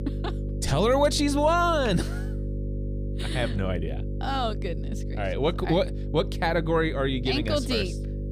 Tell her what she's won. I have no idea. Oh goodness gracious! All right, what what what category are you giving us